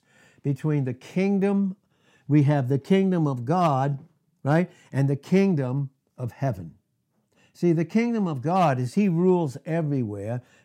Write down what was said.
between the kingdom. We have the kingdom of God, right? And the kingdom of heaven. See, the kingdom of God is He rules everywhere